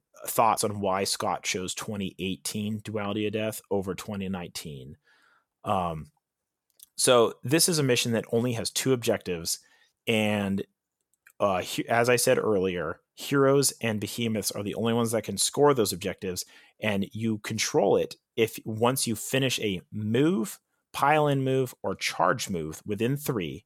Thoughts on why Scott chose 2018 duality of death over 2019. Um, so, this is a mission that only has two objectives. And uh, he- as I said earlier, heroes and behemoths are the only ones that can score those objectives. And you control it if once you finish a move, pile in move, or charge move within three.